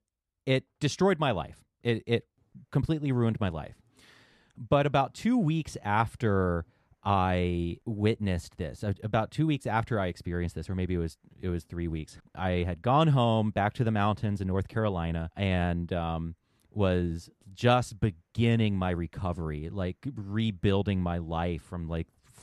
it destroyed my life it it completely ruined my life but about 2 weeks after I witnessed this about two weeks after I experienced this, or maybe it was it was three weeks. I had gone home back to the mountains in North Carolina and um, was just beginning my recovery, like rebuilding my life from like